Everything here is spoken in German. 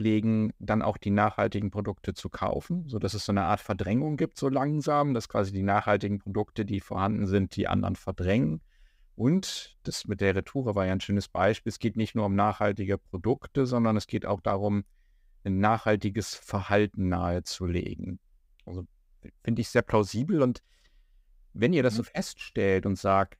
dann auch die nachhaltigen Produkte zu kaufen, sodass es so eine Art Verdrängung gibt so langsam, dass quasi die nachhaltigen Produkte, die vorhanden sind, die anderen verdrängen. Und das mit der Reture war ja ein schönes Beispiel. Es geht nicht nur um nachhaltige Produkte, sondern es geht auch darum, ein nachhaltiges Verhalten nahezulegen. Also finde ich sehr plausibel. Und wenn ihr das ja. so feststellt und